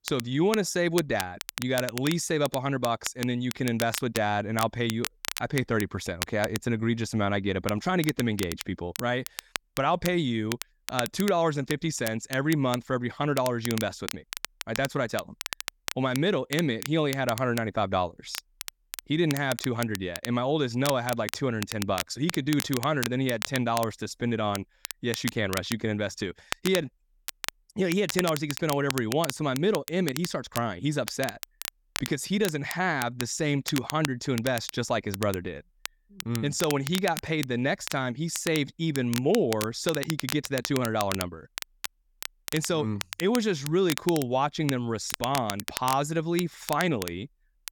So if you want to save with dad, you got to at least save up a hundred bucks and then you can invest with dad and I'll pay you. I pay 30%. Okay. It's an egregious amount. I get it, but I'm trying to get them engaged, people. Right. But I'll pay you uh, $2.50 every month for every $100 you invest with me. Right. That's what I tell them. Well, my middle Emmett, he only had $195. He didn't have $200 yet. And my oldest Noah had like $210. Bucks, so he could do $200. And then he had $10 to spend it on. Yes, you can, Rush. You can invest too. He had, you know, he had $10 he could spend on whatever he wants. So my middle Emmett, he starts crying. He's upset because he doesn't have the same 200 to invest just like his brother did. Mm. And so when he got paid the next time he saved even more so that he could get to that $200 number. And so mm. it was just really cool watching them respond positively finally,